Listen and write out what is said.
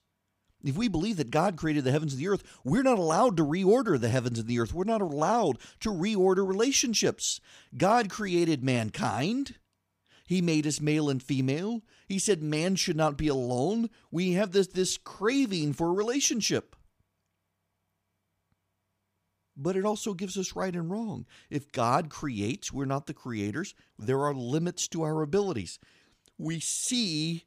if we believe that god created the heavens and the earth we're not allowed to reorder the heavens and the earth we're not allowed to reorder relationships god created mankind he made us male and female he said man should not be alone we have this, this craving for a relationship but it also gives us right and wrong. If God creates, we're not the creators. There are limits to our abilities. We see